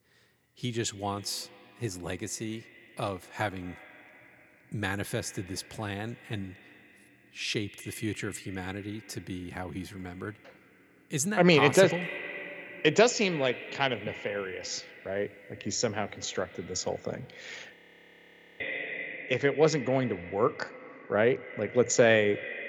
he just wants his legacy of having manifested this plan and shaped the future of humanity to be how he's remembered isn't that i mean possible? It, does, it does seem like kind of nefarious right like he somehow constructed this whole thing if it wasn't going to work right like let's say